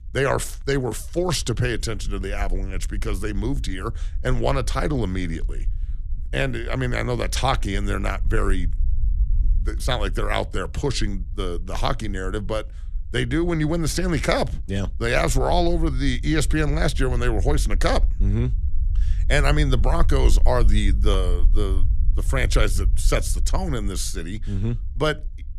They are. They were forced to pay attention to the Avalanche because they moved here and won a title immediately, and I mean I know that's hockey, and they're not very. It's not like they're out there pushing the the hockey narrative, but they do when you win the Stanley Cup. Yeah, the Avs were all over the ESPN last year when they were hoisting a cup, mm-hmm. and I mean the Broncos are the the the the franchise that sets the tone in this city, mm-hmm. but.